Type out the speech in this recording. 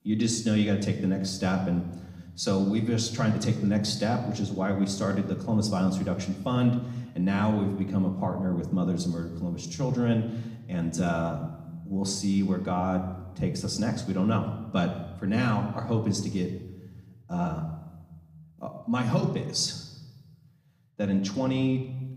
You just know you got to take the next step. And so we've just trying to take the next step, which is why we started the Columbus Violence Reduction Fund. And now we've become a partner with Mothers of Murdered Columbus Children. And uh, we'll see where God takes us next. We don't know. But for now, our hope is to get. Uh, uh, my hope is that in 20.